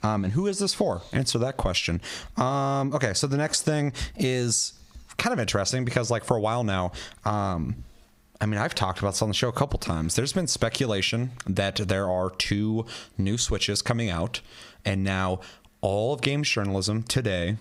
Um, and who is this for? Answer that question. Um, okay, so the next thing is kind of interesting because, like, for a while now, um, I mean, I've talked about this on the show a couple times. There's been speculation that there are two new Switches coming out. And now all of games journalism today